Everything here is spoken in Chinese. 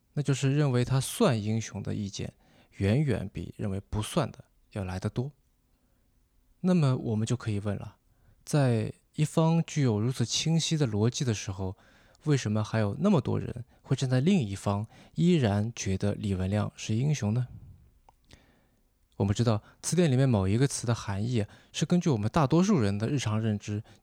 ，那就是认为他算英雄的意见，远远比认为不算的要来得多。那么我们就可以问了，在一方具有如此清晰的逻辑的时候，为什么还有那么多人会站在另一方，依然觉得李文亮是英雄呢？我们知道词典里面某一个词的含义是根据我们大多数人的日常认知